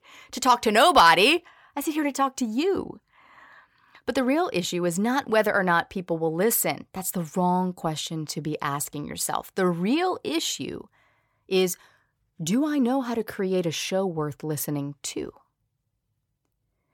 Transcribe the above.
to talk to nobody, I sit here to talk to you. But the real issue is not whether or not people will listen. That's the wrong question to be asking yourself. The real issue is do I know how to create a show worth listening to?